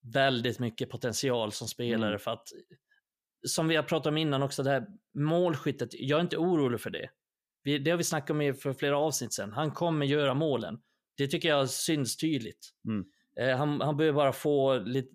väldigt mycket potential som spelare. Mm. För att, som vi har pratat om innan också, det här målskyttet, jag är inte orolig för det. Vi, det har vi snackat om i flera avsnitt sedan han kommer göra målen. Det tycker jag syns tydligt. Mm. Eh, han, han behöver bara få